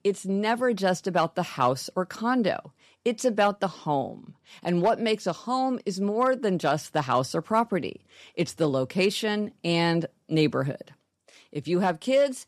it's never just about the house or condo, it's about the home. And what makes a home is more than just the house or property, it's the location and neighborhood. If you have kids,